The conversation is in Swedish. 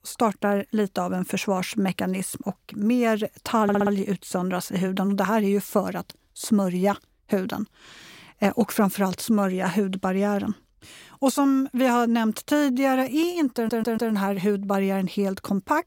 startar lite av en försvarsmekanism och mer talg utsöndras i huden. Och det här är ju för att smörja huden. Och framförallt smörja hudbarriären. Och som vi har nämnt tidigare, är inte den här hudbarriären helt